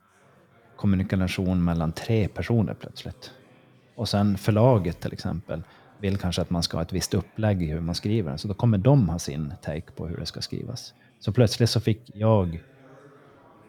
kommunikation mellan tre personer plötsligt. Och sen förlaget till exempel vill kanske att man ska ha ett visst upplägg i hur man skriver den. Så då kommer de ha sin take på hur det ska skrivas. Så plötsligt så fick jag